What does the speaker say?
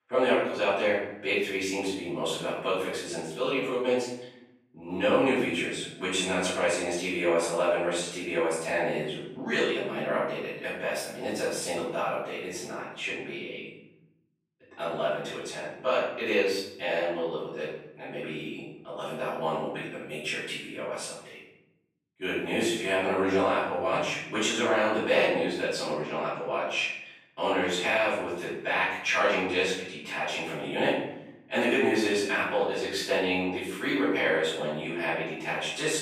From the articles out there, beta 3 seems to be mostly about bug fixes and stability improvements, no new features, which is not surprising as tvOS 11 versus tvOS 10 is really a minor update at best. I mean, it's a single dot update. It's not it shouldn't be a 11 to a 10, but it is and we'll live with it. And maybe 11.1 will be the major tvOS update. Good news if you have an original Apple Watch, which is around the bad news that some original Apple Watch owners have with the back charging disc detaching from the unit. And the good news is, Apple is extending the free repairs when you have a detached